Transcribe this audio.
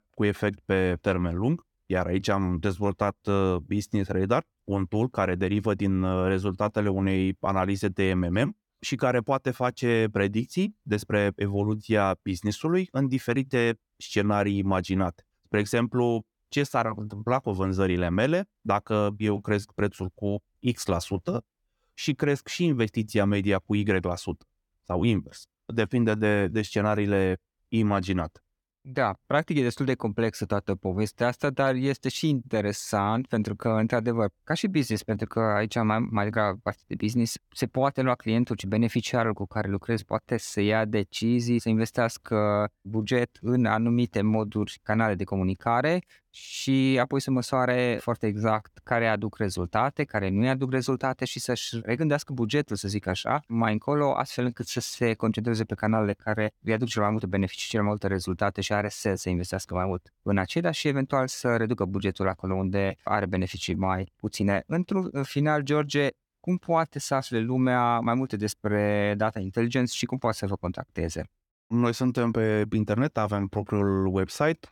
cu efect pe termen lung. Iar aici am dezvoltat Business Radar, un tool care derivă din rezultatele unei analize de MMM și care poate face predicții despre evoluția businessului în diferite scenarii imaginate. Spre exemplu, ce s-ar întâmpla cu vânzările mele dacă eu cresc prețul cu X% și cresc și investiția media cu Y% sau invers. Depinde de, de scenariile imaginate. Da, practic e destul de complexă toată povestea asta, dar este și interesant pentru că, într-adevăr, ca și business, pentru că aici mai, mai grav parte de business, se poate lua clientul și beneficiarul cu care lucrez poate să ia decizii, să investească buget în anumite moduri și canale de comunicare, și apoi să măsoare foarte exact care aduc rezultate, care nu aduc rezultate și să-și regândească bugetul, să zic așa, mai încolo, astfel încât să se concentreze pe canalele care îi aduc cel mai multe beneficii, cel mai multe rezultate și are sens să investească mai mult în acelea și eventual să reducă bugetul acolo unde are beneficii mai puține. Într-un în final, George, cum poate să afle lumea mai multe despre data intelligence și cum poate să vă contacteze? Noi suntem pe internet, avem propriul website,